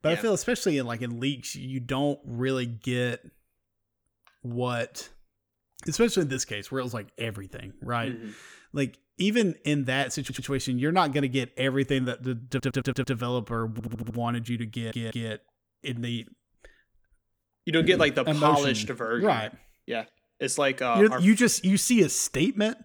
But yeah. I feel especially in like in leaks, you don't really get what, especially in this case, where it was like everything, right, mm-hmm. like. Even in that situation, you're not gonna get everything that the developer wanted you to get in the You don't get like the emotion. polished version. Right. Yeah. It's like uh, our, you just you see a statement,